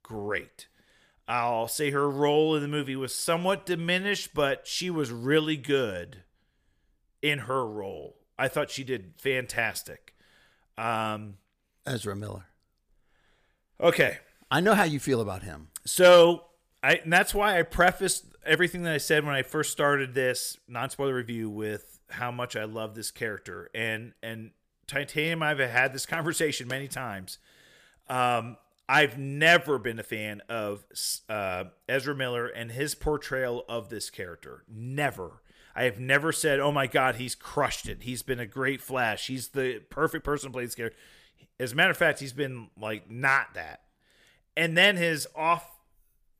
great. I'll say her role in the movie was somewhat diminished, but she was really good in her role. I thought she did fantastic. Um, Ezra Miller. Okay, I know how you feel about him, so I—that's why I prefaced everything that I said when I first started this non-spoiler review with how much I love this character and and titanium i've had this conversation many times um i've never been a fan of uh ezra miller and his portrayal of this character never i have never said oh my god he's crushed it he's been a great flash he's the perfect person to play this character as a matter of fact he's been like not that and then his off